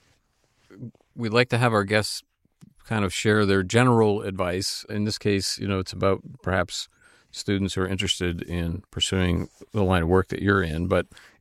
we'd like to have our guests kind of share their general advice. In this case, you know, it's about perhaps students who are interested in pursuing the line of work that you're in, but